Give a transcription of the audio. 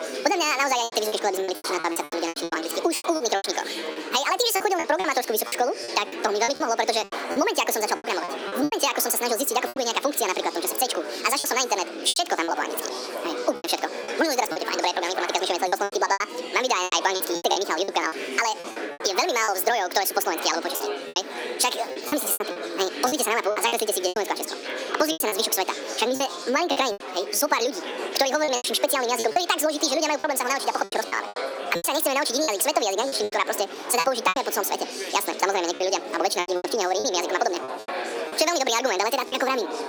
Podľa mňa naozaj aj na tej vysokej škole by sme mali tlačiť na to, aby sa títo ľudia naučili po anglicky už v úvodných ročníkoch. Hej, ale tým, že som chodil na programátorskú vysokú školu, tak to mi veľmi pomohlo, pretože v momente, ako som začal programovať, v momente, ako som sa snažil zistiť, ako funguje nejaká funkcia, napríklad v tom čase v C, a zašiel som na internet, Všetko tam bolo po anglicky. Hej. Úplne všetko. Možno si teraz poviete, fajn, dobré, program informatika s myšom je celý po slovensky, bla, bla, bla. Mám videá aj, po anglicky, ITG aj Michal, YouTube kanál. Ale je veľmi málo zdrojov, ktoré sú po slovensky alebo po česky. Hej. Však zamyslite sa nad tým. Hej. Pozrite sa na mapu a zakreslite si, kde je Slovensko a Česko. A pozrite sa na zvyšok sveta. Však my sme malinká krajina. Zopár so ľudí ktorý hovoríme našim špeciálnym jazykom, ktorý je tak zložitý, že ľudia majú problém sa ho naučiť a pochopiť, čo rozprávame. A my sa nechceme naučiť iný jazyk, svetový jazyk, angličtinu, ktorá proste sa dá použiť takmer po celom svete. Jasné, samozrejme, niektorí ľudia, alebo väčšina ľudí možno v Číne hovorí iným jazykom a podobne. Čo je veľmi dobrý argument, ale teda tak ako vravím,